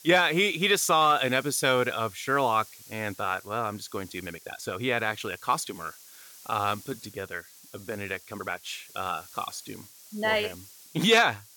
yeah, he, he just saw an episode of Sherlock and thought, well, I'm just going to mimic that. So he had actually a costumer um, put together a Benedict Cumberbatch uh, costume nice. for him. yeah.